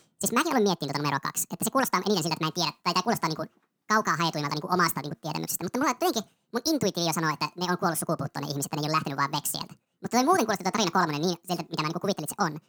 Siis mäkin aloin miettiä tuota numeroa kaksi, että se kuulostaa eniten siltä, että mä en tiedä, tai tämä kuulostaa niin kuin kaukaa haetuimalta niin omasta niin kuin tietämyksestä, mutta mulla on jotenkin mun intuitiivi sanoo, että ne on kuollut sukupuuttoon ne ihmiset, että ne ei ole lähtenyt vaan veksi sieltä. Mutta toi muuten kuulosti toi tarina kolmonen niin siltä, mitä mä niin kuin kuvittelit se on,